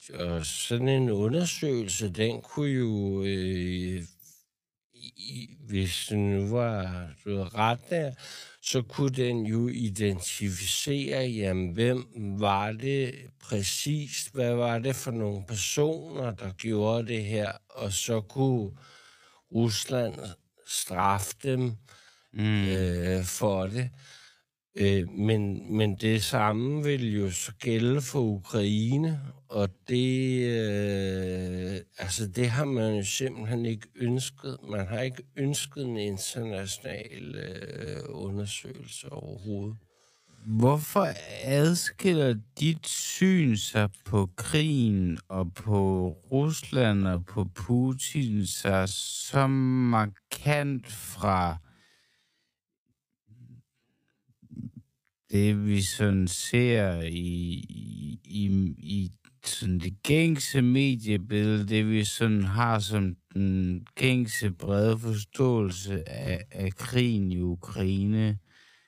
og sådan en undersøgelse, den kunne jo... Hvis det nu var, det var ret der, så kunne den jo identificere, jamen, hvem var det præcist, hvad var det for nogle personer, der gjorde det her, og så kunne Rusland straffe dem mm. øh, for det. Men, men det samme ville jo så gælde for Ukraine, og det, øh, altså det har man jo simpelthen ikke ønsket. Man har ikke ønsket en international øh, undersøgelse overhovedet. Hvorfor adskiller dit syn sig på krigen og på Rusland og på Putin sig så markant fra... Det, vi sådan ser i, i, i sådan det gængse mediebillede, det, vi sådan har som den gængse brede forståelse af, af krigen i Ukraine,